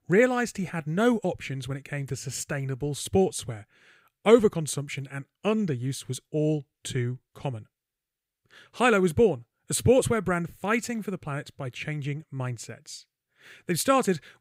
realised he had no options when it came to sustainable sportswear overconsumption and underuse was all too common hilo was born a sportswear brand fighting for the planet by changing mindsets they've started